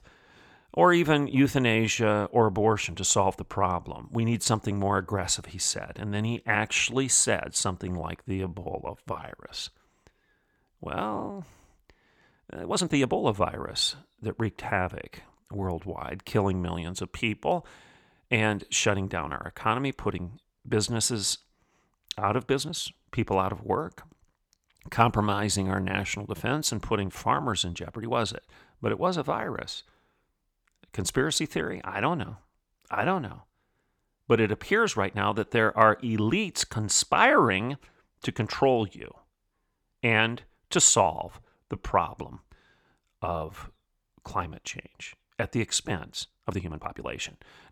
Or even euthanasia or abortion to solve the problem. We need something more aggressive, he said. And then he actually said something like the Ebola virus. Well, it wasn't the Ebola virus that wreaked havoc worldwide, killing millions of people and shutting down our economy, putting businesses out of business, people out of work, compromising our national defense, and putting farmers in jeopardy, was it? But it was a virus conspiracy theory. I don't know. I don't know. But it appears right now that there are elites conspiring to control you and to solve the problem of climate change at the expense of the human population.